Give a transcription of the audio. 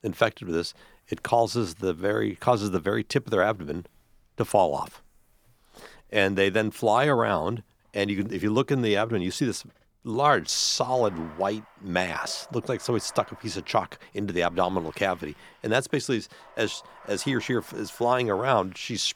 infected with this it causes the very causes the very tip of their abdomen to fall off and they then fly around and you if you look in the abdomen you see this large solid white mass looks like somebody stuck a piece of chalk into the abdominal cavity and that's basically as, as he or she is flying around she's